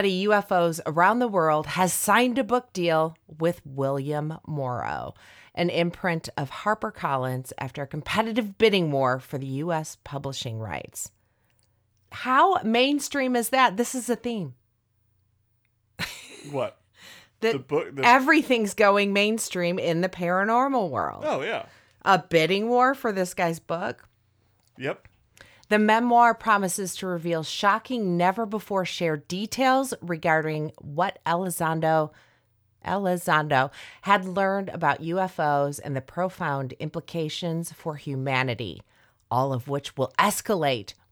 UFOs around the world, has signed a book deal with William Morrow, an imprint of HarperCollins, after a competitive bidding war for the U.S. publishing rights. How mainstream is that? This is a theme. what? The the book, the- Everything's going mainstream in the paranormal world. Oh yeah. A bidding war for this guy's book. Yep. The memoir promises to reveal shocking, never before shared details regarding what Elizondo Elizondo had learned about UFOs and the profound implications for humanity, all of which will escalate